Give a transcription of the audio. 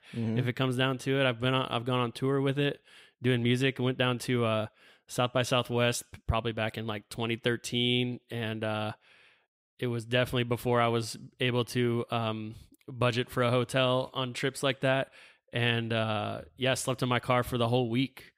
if it comes down to it i've been on, i've gone on tour with it doing music went down to uh, south by southwest probably back in like 2013 and uh, it was definitely before i was able to um, budget for a hotel on trips like that and uh, yeah I slept in my car for the whole week